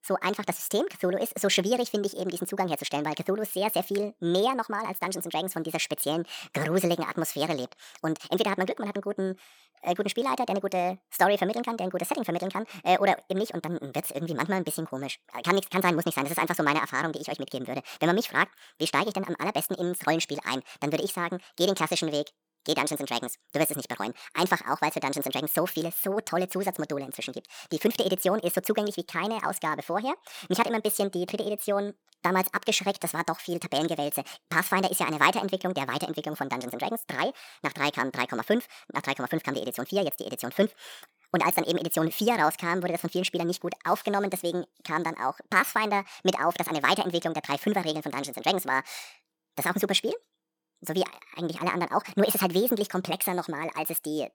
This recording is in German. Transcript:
So einfach das System Cthulhu ist, so schwierig finde ich eben, diesen Zugang herzustellen, weil Cthulhu sehr, sehr viel mehr nochmal als Dungeons Dragons von dieser speziellen, gruseligen Atmosphäre lebt. Und entweder hat man Glück, man hat einen guten, äh, guten Spielleiter, der eine gute Story vermitteln kann, der ein gutes Setting vermitteln kann, äh, oder eben nicht, und dann wird es irgendwie manchmal ein bisschen komisch. Kann nichts, kann sein, muss nicht sein. Das ist einfach so meine Erfahrung, die ich euch mitgeben würde. Wenn man mich fragt, wie steige ich denn am allerbesten ins Rollenspiel ein? Dann würde ich sagen, geh den klassischen Weg, geh Dungeons and Dragons. Du wirst es nicht bereuen. Einfach auch, weil es für Dungeons and Dragons so viele, so tolle Zusatzmodule inzwischen gibt. Die fünfte Edition ist so zugänglich wie keine Ausgabe vorher. Mich hat immer ein bisschen die dritte Edition damals abgeschreckt. Das war doch viel Tabellengewälze. Pathfinder ist ja eine Weiterentwicklung der Weiterentwicklung von Dungeons Dragons 3. Nach 3 kam 3,5. Nach 3,5 kam die Edition 4, jetzt die Edition 5. Und als dann eben Edition 4 rauskam, wurde das von vielen Spielern nicht gut aufgenommen. Deswegen kam dann auch Pathfinder mit auf, dass eine Weiterentwicklung der 3-5er-Regeln von Dungeons Dragons war. Das ist auch ein super Spiel. So wie... Eigentlich alle anderen auch. Nur ist es halt wesentlich komplexer noch mal, als es die